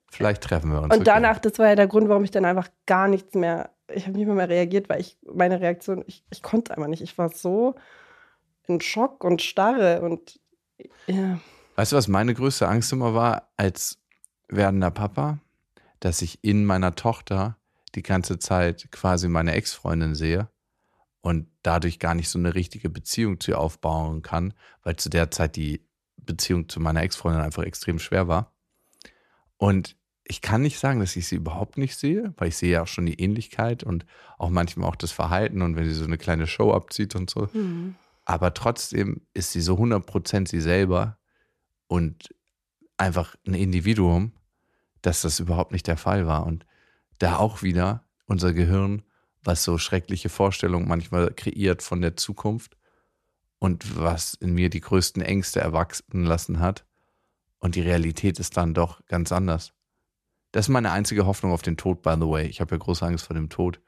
Vielleicht treffen wir uns. Und okay. danach, das war ja der Grund, warum ich dann einfach gar nichts mehr. Ich habe nicht mehr, mehr reagiert, weil ich meine Reaktion, ich, ich konnte einfach nicht. Ich war so in Schock und starre und ja. Weißt du, was meine größte Angst immer war, als werdender Papa, dass ich in meiner Tochter die ganze Zeit quasi meine Ex-Freundin sehe und dadurch gar nicht so eine richtige Beziehung zu ihr aufbauen kann, weil zu der Zeit die Beziehung zu meiner Ex-Freundin einfach extrem schwer war. Und ich kann nicht sagen, dass ich sie überhaupt nicht sehe, weil ich sehe ja auch schon die Ähnlichkeit und auch manchmal auch das Verhalten und wenn sie so eine kleine Show abzieht und so. Mhm. Aber trotzdem ist sie so 100% sie selber und einfach ein Individuum, dass das überhaupt nicht der Fall war. Und da auch wieder unser Gehirn, was so schreckliche Vorstellungen manchmal kreiert von der Zukunft und was in mir die größten Ängste erwachsen lassen hat. Und die Realität ist dann doch ganz anders. Das ist meine einzige Hoffnung auf den Tod, by the way. Ich habe ja große Angst vor dem Tod,